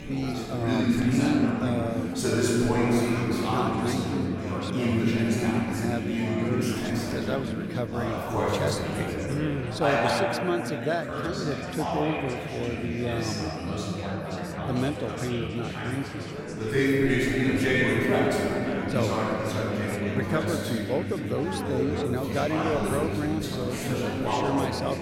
the um, pain of uh, not drinking or smoking, you know, I didn't have any urge because I was recovering from chest pain. Mm. So, the six months of that kind of took over for the um, uh, the mental pain of not drinking. And um, so, uh, recovered from both of those things, you know, got into a program. So, to assure myself